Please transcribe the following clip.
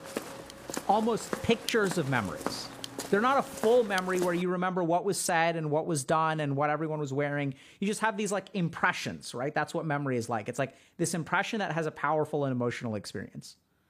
almost pictures of memories they're not a full memory where you remember what was said and what was done and what everyone was wearing. You just have these like impressions, right? That's what memory is like. It's like this impression that has a powerful and emotional experience.